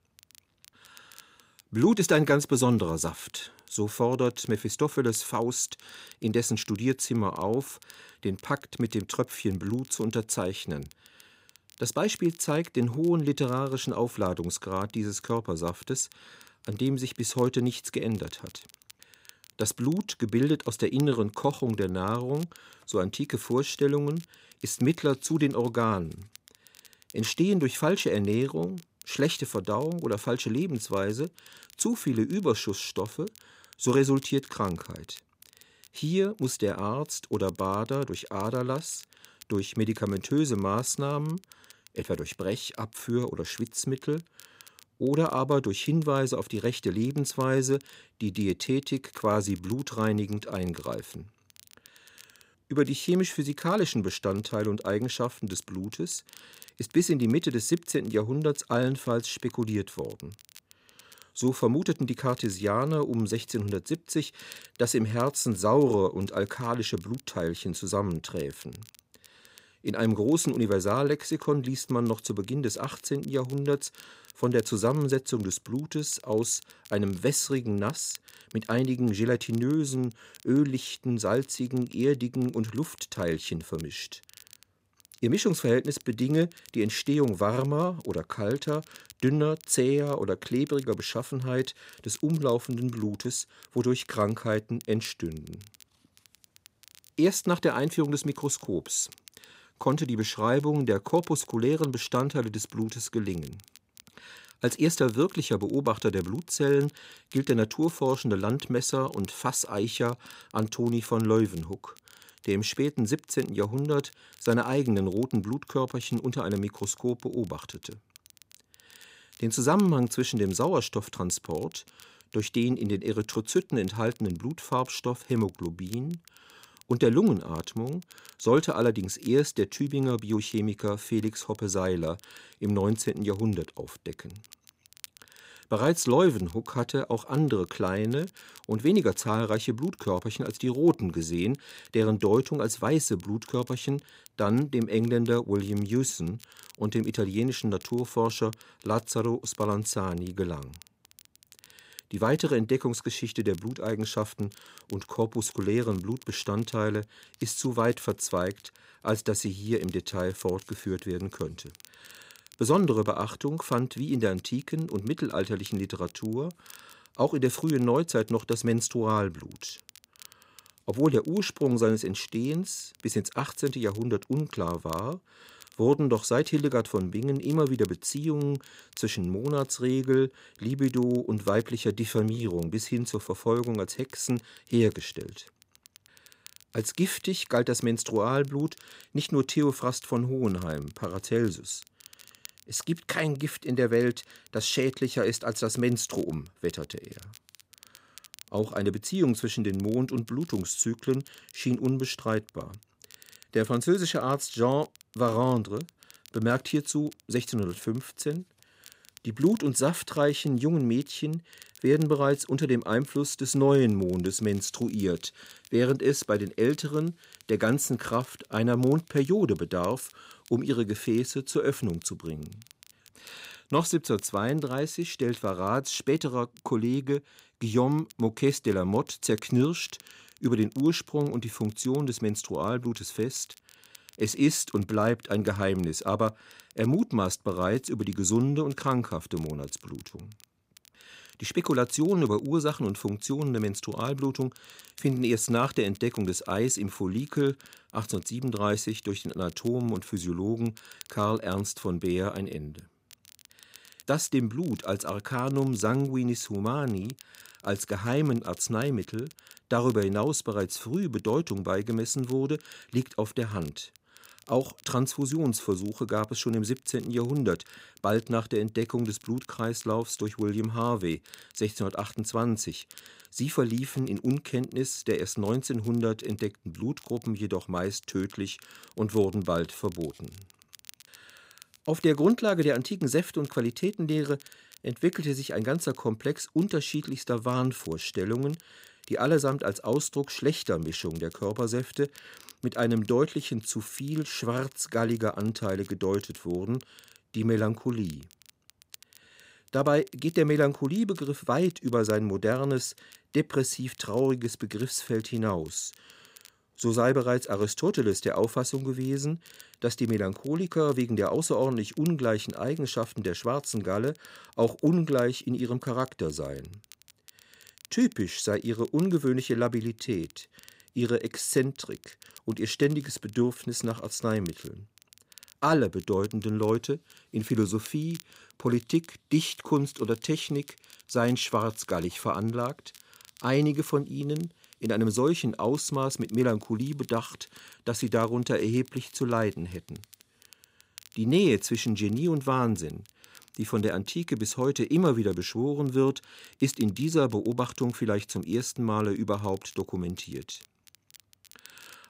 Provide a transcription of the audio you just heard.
Blut ist ein ganz besonderer Saft, so fordert Mephistopheles Faust in dessen Studierzimmer auf, den Pakt mit dem Tröpfchen Blut zu unterzeichnen. Das Beispiel zeigt den hohen literarischen Aufladungsgrad dieses Körpersaftes, an dem sich bis heute nichts geändert hat. Das Blut, gebildet aus der inneren Kochung der Nahrung, so antike Vorstellungen, ist Mittler zu den Organen, Entstehen durch falsche Ernährung, schlechte Verdauung oder falsche Lebensweise zu viele Überschussstoffe, so resultiert Krankheit. Hier muss der Arzt oder Bader durch Aderlass, durch medikamentöse Maßnahmen, etwa durch Brechabführ oder Schwitzmittel, oder aber durch Hinweise auf die rechte Lebensweise, die Diätetik quasi blutreinigend eingreifen. Über die chemisch-physikalischen Bestandteile und Eigenschaften des Blutes, ist bis in die Mitte des 17. Jahrhunderts allenfalls spekuliert worden. So vermuteten die Cartesianer um 1670, dass im Herzen saure und alkalische Blutteilchen zusammenträfen. In einem großen Universallexikon liest man noch zu Beginn des 18. Jahrhunderts von der Zusammensetzung des Blutes aus einem wässrigen Nass mit einigen gelatinösen, ölichten, salzigen, erdigen und Luftteilchen vermischt. Ihr Mischungsverhältnis bedinge die Entstehung warmer oder kalter, dünner, zäher oder klebriger Beschaffenheit des umlaufenden Blutes, wodurch Krankheiten entstünden. Erst nach der Einführung des Mikroskops konnte die Beschreibung der korpuskulären Bestandteile des Blutes gelingen. Als erster wirklicher Beobachter der Blutzellen gilt der naturforschende Landmesser und Fasseicher Antoni von Leuwenhock, der im späten 17. Jahrhundert seine eigenen roten Blutkörperchen unter einem Mikroskop beobachtete. Den Zusammenhang zwischen dem Sauerstofftransport durch den in den Erythrozyten enthaltenen Blutfarbstoff Hämoglobin und der Lungenatmung sollte allerdings erst der Tübinger Biochemiker Felix Hoppe-Seiler im 19. Jahrhundert aufdecken. Bereits Leuwenhoek hatte auch andere kleine und weniger zahlreiche Blutkörperchen als die Roten gesehen, deren Deutung als weiße Blutkörperchen dann dem Engländer William Hewson und dem italienischen Naturforscher Lazzaro Spallanzani gelang. Die weitere Entdeckungsgeschichte der Bluteigenschaften und korpuskulären Blutbestandteile ist zu weit verzweigt, als dass sie hier im Detail fortgeführt werden könnte. Besondere Beachtung fand wie in der antiken und mittelalterlichen Literatur auch in der frühen Neuzeit noch das Menstrualblut. Obwohl der Ursprung seines Entstehens bis ins 18. Jahrhundert unklar war, wurden doch seit Hildegard von Bingen immer wieder Beziehungen zwischen Monatsregel, Libido und weiblicher Diffamierung bis hin zur Verfolgung als Hexen hergestellt. Als giftig galt das Menstrualblut nicht nur Theophrast von Hohenheim, Paracelsus, es gibt kein Gift in der Welt, das schädlicher ist als das Menstruum, wetterte er. Auch eine Beziehung zwischen den Mond und Blutungszyklen schien unbestreitbar. Der französische Arzt Jean Varandre bemerkt hierzu 1615 Die blut- und saftreichen jungen Mädchen werden bereits unter dem Einfluss des neuen Mondes menstruiert, während es bei den Älteren der ganzen Kraft einer Mondperiode bedarf, um ihre Gefäße zur Öffnung zu bringen. Noch 1732 stellt Varads späterer Kollege Guillaume Moquès de la Motte zerknirscht über den Ursprung und die Funktion des Menstrualblutes fest. Es ist und bleibt ein Geheimnis, aber er mutmaßt bereits über die gesunde und krankhafte Monatsblutung. Die Spekulationen über Ursachen und Funktionen der Menstrualblutung finden erst nach der Entdeckung des Eis im Folikel 1837 durch den Anatomen und Physiologen Karl Ernst von Beer ein Ende. Dass dem Blut als Arcanum sanguinis humani als geheimen Arzneimittel darüber hinaus bereits früh Bedeutung beigemessen wurde, liegt auf der Hand. Auch Transfusionsversuche gab es schon im 17. Jahrhundert, bald nach der Entdeckung des Blutkreislaufs durch William Harvey, 1628. Sie verliefen in Unkenntnis der erst 1900 entdeckten Blutgruppen jedoch meist tödlich und wurden bald verboten. Auf der Grundlage der antiken Säfte- und Qualitätenlehre entwickelte sich ein ganzer Komplex unterschiedlichster Wahnvorstellungen, die allesamt als Ausdruck schlechter Mischung der Körpersäfte, mit einem deutlichen zu viel schwarzgalliger Anteile gedeutet wurden die Melancholie dabei geht der melancholiebegriff weit über sein modernes depressiv trauriges begriffsfeld hinaus so sei bereits aristoteles der auffassung gewesen dass die melancholiker wegen der außerordentlich ungleichen eigenschaften der schwarzen galle auch ungleich in ihrem charakter seien typisch sei ihre ungewöhnliche labilität ihre Exzentrik und ihr ständiges Bedürfnis nach Arzneimitteln. Alle bedeutenden Leute in Philosophie, Politik, Dichtkunst oder Technik seien schwarzgallig veranlagt, einige von ihnen in einem solchen Ausmaß mit Melancholie bedacht, dass sie darunter erheblich zu leiden hätten. Die Nähe zwischen Genie und Wahnsinn, die von der Antike bis heute immer wieder beschworen wird, ist in dieser Beobachtung vielleicht zum ersten Male überhaupt dokumentiert.